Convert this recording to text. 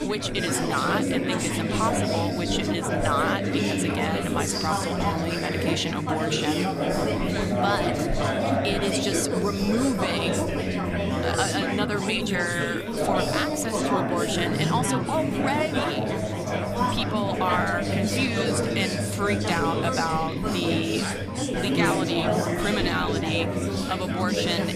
which it is not, and think it's impossible, which it is not, because again, misoprostal only medication abortion, but it is just removing another major form of access to abortion and also already people are confused and freaked out about the legality or criminality of abortion